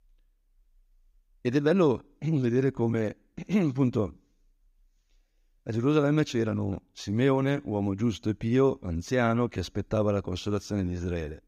Ed è bello vedere come punto a Gerusalemme c'erano Simeone, uomo giusto e pio, anziano, che aspettava la consolazione di Israele,